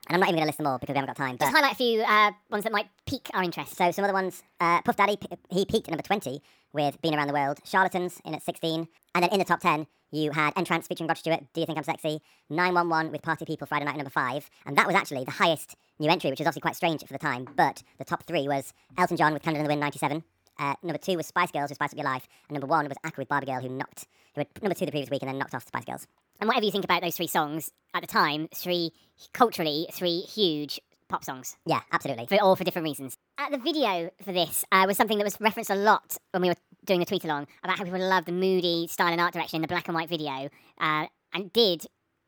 And I'm not even going to list them all because we haven't got time. But Just highlight a few uh, ones that might pique our interest. So, some other ones uh, Puff Daddy, p- he peaked at number 20 with Being Around the World, Charlatans in at 16. And then in the top 10, you had Entrance featuring Roger Stewart, Do You Think I'm Sexy? 911 with Party People, Friday Night at number 5. And that was actually the highest new entry, which was obviously quite strange for the time. But the top three was. Elton John with Candle in the Wind, 97. Uh, number two was Spice Girls with Spice Up Your Life. And number one was Aqua with Barbie Girl, who knocked. Who had p- number two the previous week and then knocked off the Spice Girls. And whatever you think about those three songs, at the time, three culturally, three huge pop songs. Yeah, absolutely. For All for different reasons. Uh, the video for this uh, was something that was referenced a lot when we were Doing the tweet along about how people love the moody style and art direction in the black and white video, uh, and did